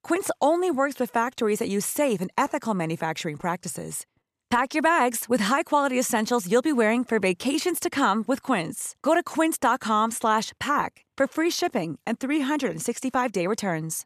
Quince only works with factories that use safe and ethical manufacturing practices. Pack your bags with high-quality essentials you'll be wearing for vacations to come with Quince. Go to quince.com/pack for free shipping and 365-day returns.